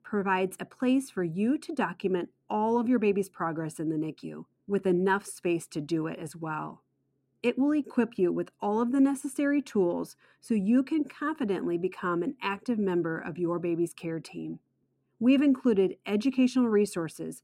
provides a place for you to document all of your baby's progress in the NICU, with enough space to do it as well. It will equip you with all of the necessary tools so you can confidently become an active member of your baby's care team. We have included educational resources